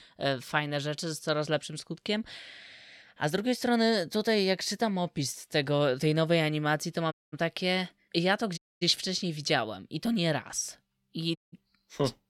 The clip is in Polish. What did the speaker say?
fajne rzeczy z coraz lepszym skutkiem. A z drugiej strony, tutaj jak czytam opis tego, tej nowej animacji, to mam takie. Ja to gdzieś wcześniej widziałem i to nie raz. I